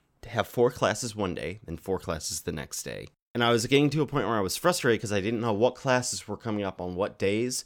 have four classes one day and four classes the next day. And I was getting to a point where I was frustrated because I didn't know what classes were coming up on what days